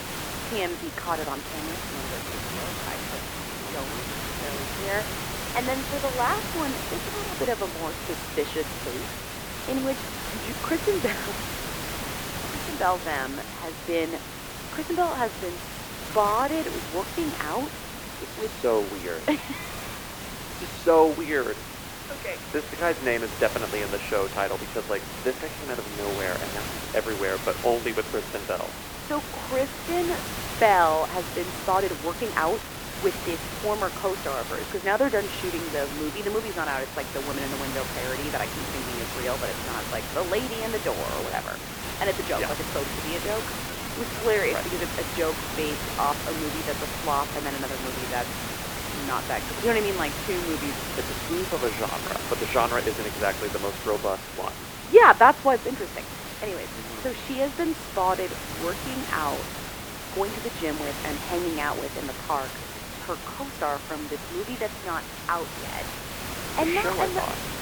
TMZ caught it on camera if you want to go take a look. I personally don't necessarily care. And then for the last one, this is a little bit of a more suspicious case in which Kristen Bell, Kristen Bell, them has been, Kristen Bell has been spotted working out. This is with, so weird. this is so weird. Okay. This guy's name is definitely in the show title because, like, this guy came out of nowhere and now he's everywhere, but only with Kristen Bell. So, Kristen Bell has been spotted working out with this former co star of hers because now they're done shooting the movie. The movie's not out. It's like the Woman in the Window parody that I keep thinking is real, but it's not. It's like the lady in the door or whatever. And it's a joke. Yeah. Like, it's supposed to be a joke, which is hilarious right. because it's a joke based off a movie that's a flop and then another movie that's. Not that good. Do you know what I mean? Like two movies. It's a spoof of a genre, but the genre isn't exactly the most robust one. Yeah, that's what's interesting. Anyways, mm-hmm. so she has been spotted working out, going to the gym with, and hanging out with in the park, her co star from this movie that's not out yet. It's and a that, show, and I the, thought.